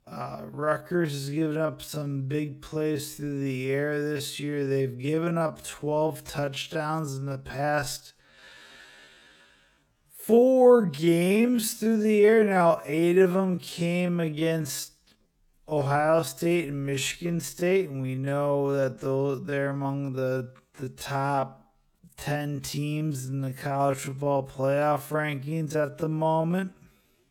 Uh, Rutgers has given up some big plays through the air this year. They've given up 12 touchdowns in the past four games through the air. Now, eight of them came against Ohio State and Michigan State, and we know that they're among the, the top 10 teams in the college football playoff rankings at the moment.